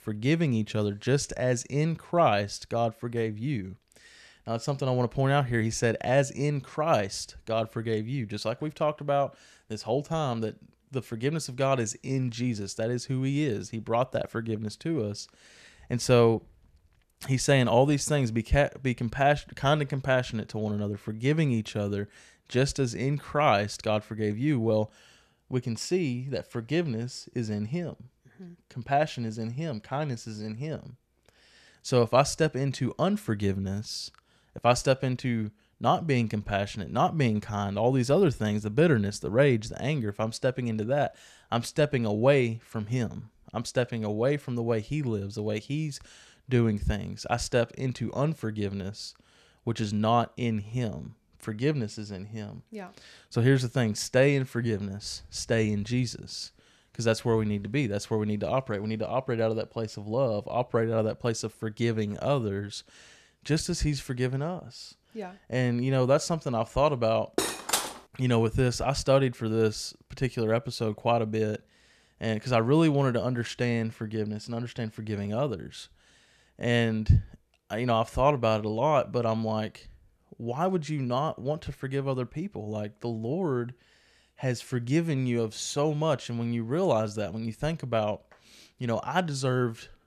forgiving each other just as in christ god forgave you now it's something i want to point out here he said as in christ god forgave you just like we've talked about this whole time that the forgiveness of God is in Jesus. That is who He is. He brought that forgiveness to us, and so He's saying all these things: be ca- be compassion- kind and compassionate to one another, forgiving each other, just as in Christ God forgave you. Well, we can see that forgiveness is in Him, mm-hmm. compassion is in Him, kindness is in Him. So if I step into unforgiveness, if I step into not being compassionate not being kind all these other things the bitterness the rage the anger if I'm stepping into that I'm stepping away from him I'm stepping away from the way he lives the way he's doing things I step into unforgiveness which is not in him forgiveness is in him yeah so here's the thing stay in forgiveness stay in Jesus because that's where we need to be that's where we need to operate we need to operate out of that place of love operate out of that place of forgiving others just as he's forgiven us yeah, and you know that's something I've thought about. You know, with this, I studied for this particular episode quite a bit, and because I really wanted to understand forgiveness and understand forgiving others, and you know, I've thought about it a lot. But I'm like, why would you not want to forgive other people? Like the Lord has forgiven you of so much, and when you realize that, when you think about, you know, I deserved